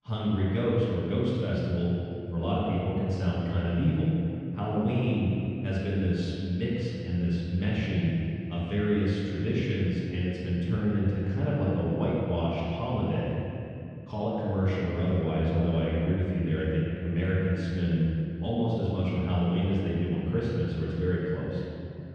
Hungry Ghost or Ghost Festival for a lot of people can sound kind of evil. Halloween, has been this mix and this meshing of various traditions, and it's been turned into kind of like a whitewashed holiday, call it commercial or otherwise. Although I agree with you there, I think Americans spend almost as much on Halloween as they do on Christmas, or it's very close.